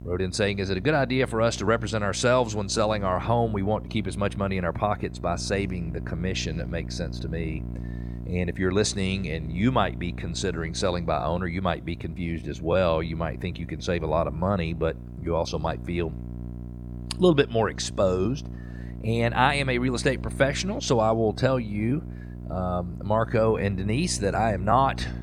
wrote in saying, Is it a good idea for us to represent ourselves when selling our home? We want to keep as much money in our pockets by saving the commission. That makes sense to me. And if you're listening and you might be considering selling by owner, you might be confused as well. You might think you can save a lot of money, but you also might feel a little bit more exposed and i am a real estate professional so i will tell you um, marco and denise that i am not